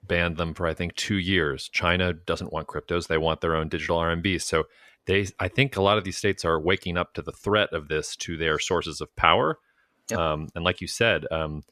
banned them for I think two years. China doesn't want cryptos they want their own digital r m b so they I think a lot of these states are waking up to the threat of this to their sources of power yeah. um, and like you said um